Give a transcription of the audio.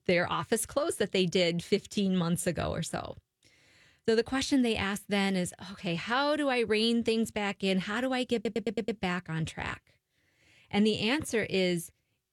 their office clothes that they did 15 months ago or so. So the question they ask then is okay, how do I rein things back in? How do I get back on track? And the answer is